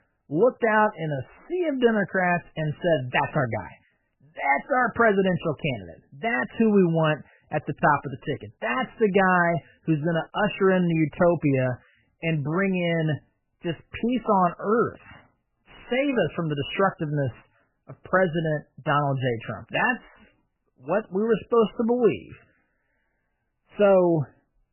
looked out in a sea of Democrats and said, That's our guy. That's our presidential candidate. That's who we want at the top of the ticket. That's the guy who's going to usher in the utopia and bring in just peace on earth. Save us from the destructiveness of President Donald J. Trump. That's what we were supposed to believe. So